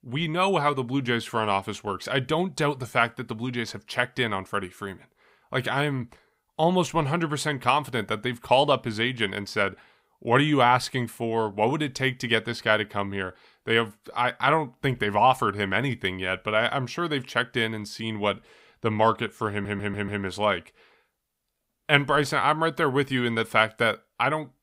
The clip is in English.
we know how the Blue Jays front office works. I don't doubt the fact that the Blue Jays have checked in on Freddie Freeman. Like, I'm almost 100% confident that they've called up his agent and said, What are you asking for? What would it take to get this guy to come here? They have, I, I don't think they've offered him anything yet, but I, I'm sure they've checked in and seen what. The market for him is like. And Bryson, I'm right there with you in the fact that I don't